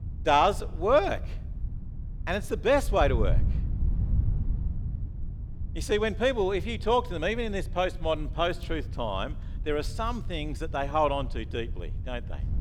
does work. And it's the best way to work. You see, when people, if you talk to them, even in this postmodern, post truth time, there are some things that they hold on to deeply, don't they?